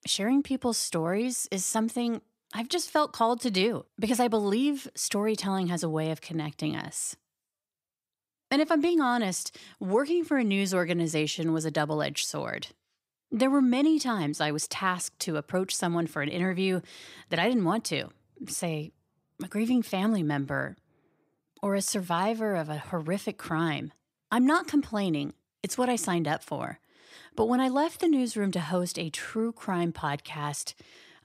sharing people's stories is something I've just felt called to do because I believe storytelling has a way of connecting us. And if I'm being honest, working for a news organization was a double edged sword. There were many times I was tasked to approach someone for an interview that I didn't want to, say, a grieving family member or a survivor of a horrific crime. I'm not complaining, it's what I signed up for. But when I left the newsroom to host a true crime podcast,